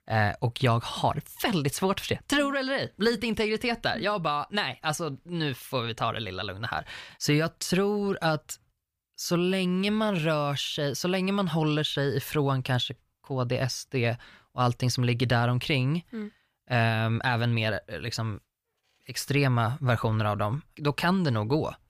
Eh, och jag har väldigt svårt för det. Tror eller ej, lite integritet där. Jag bara, nej, alltså nu får vi ta det lilla lugna här. Så jag tror att så länge man rör sig, så länge man håller sig ifrån kanske KD, SD och allting som ligger där omkring, mm. eh, även mer liksom extrema versioner av dem, då kan det nog gå.